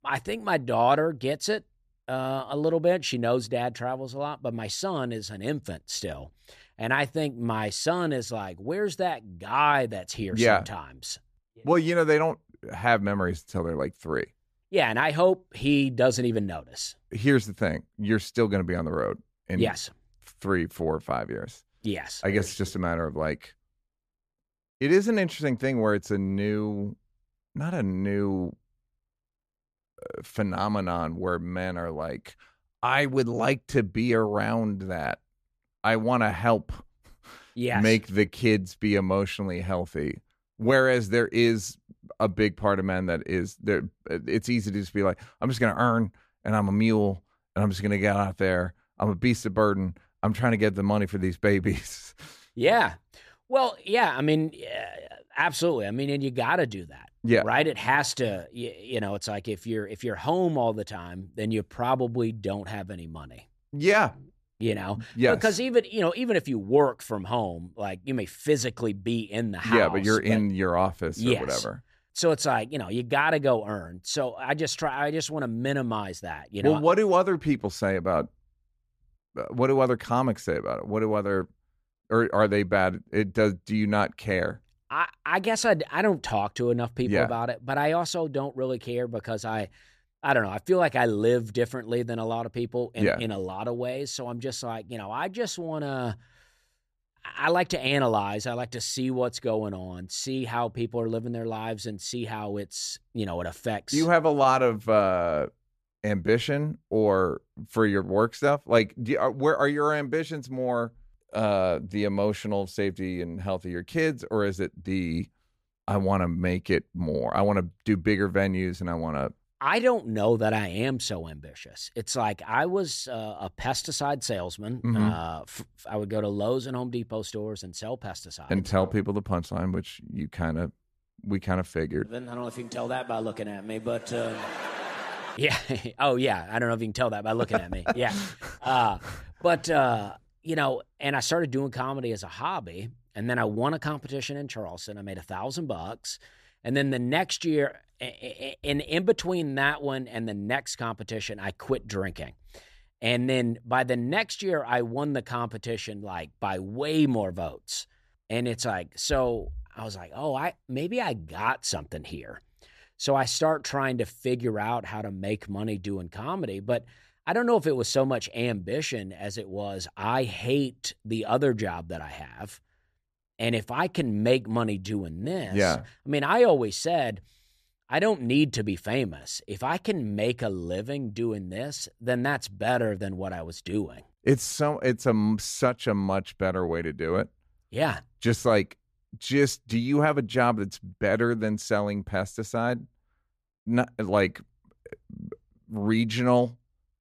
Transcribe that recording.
I think my daughter gets it uh, a little bit. She knows dad travels a lot, but my son is an infant still. And I think my son is like, "Where's that guy that's here yeah. sometimes?" Well, you know, they don't have memories until they're like 3. Yeah, and I hope he doesn't even notice. Here's the thing. You're still going to be on the road in Yes. 3, 4, 5 years. Yes, I guess it's sure. just a matter of like. It is an interesting thing where it's a new, not a new phenomenon where men are like, "I would like to be around that. I want to help, yes. make the kids be emotionally healthy." Whereas there is a big part of men that is there. It's easy to just be like, "I'm just going to earn, and I'm a mule, and I'm just going to get out there. I'm a beast of burden." I'm trying to get the money for these babies. yeah, well, yeah. I mean, yeah, absolutely. I mean, and you got to do that. Yeah, right. It has to. You, you know, it's like if you're if you're home all the time, then you probably don't have any money. Yeah, you know. Yeah, because even you know, even if you work from home, like you may physically be in the house. Yeah, but you're but, in your office or yes. whatever. So it's like you know, you got to go earn. So I just try. I just want to minimize that. You know. Well, what do other people say about? What do other comics say about it? What do other, or are they bad? It does, do you not care? I, I guess I, I don't talk to enough people yeah. about it, but I also don't really care because I, I don't know, I feel like I live differently than a lot of people in, yeah. in a lot of ways. So I'm just like, you know, I just want to, I like to analyze, I like to see what's going on, see how people are living their lives and see how it's, you know, it affects you. Have a lot of, uh, ambition or for your work stuff like where are your ambitions more uh, the emotional safety and health of your kids or is it the i want to make it more i want to do bigger venues and i want to i don't know that i am so ambitious it's like i was uh, a pesticide salesman mm-hmm. uh, f- i would go to lowes and home depot stores and sell pesticides and tell people the punchline which you kind of we kind of figured then i don't know if you can tell that by looking at me but uh yeah oh yeah i don't know if you can tell that by looking at me yeah uh, but uh, you know and i started doing comedy as a hobby and then i won a competition in charleston i made a thousand bucks and then the next year and in between that one and the next competition i quit drinking and then by the next year i won the competition like by way more votes and it's like so i was like oh i maybe i got something here so I start trying to figure out how to make money doing comedy, but I don't know if it was so much ambition as it was I hate the other job that I have and if I can make money doing this. Yeah. I mean, I always said I don't need to be famous. If I can make a living doing this, then that's better than what I was doing. It's so it's a, such a much better way to do it. Yeah. Just like just do you have a job that's better than selling pesticide? Not like regional